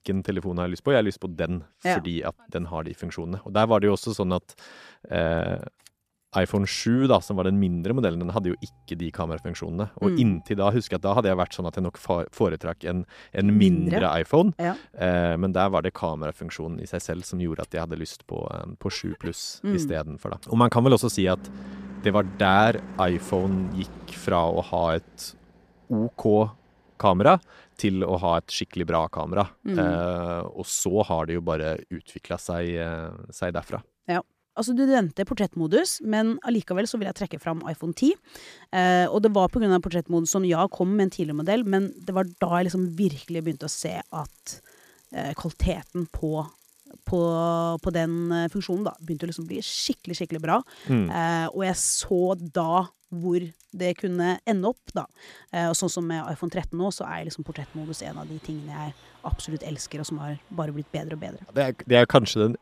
telefon har jeg lyst på? Jeg har lyst på den, fordi yeah. at den har de funksjonene. Og der var det jo også sånn at uh, iPhone 7, da, som var den mindre modellen, den hadde jo ikke de kamerafunksjonene. Og inntil da husker jeg at da hadde jeg vært sånn at jeg nok foretrakk en, en mindre iPhone. Ja. Eh, men der var det kamerafunksjonen i seg selv som gjorde at jeg hadde lyst på en på 7 pluss mm. istedenfor. Og man kan vel også si at det var der iPhone gikk fra å ha et OK kamera, til å ha et skikkelig bra kamera. Mm. Eh, og så har det jo bare utvikla seg, seg derfra. Ja altså Du nevnte portrettmodus, men så vil jeg trekke fram iPhone eh, og Det var pga. portrettmodus, som jeg kom med en tidligere modell, men det var da jeg liksom virkelig begynte å se at eh, kvaliteten på, på, på den funksjonen da, begynte å liksom bli skikkelig, skikkelig bra. Mm. Eh, og jeg så da hvor det kunne ende opp, da. Eh, og sånn som med iPhone 13 nå, så er liksom portrettmodus en av de tingene jeg absolutt elsker, og som har bare blitt bedre og bedre. Det er, det er kanskje den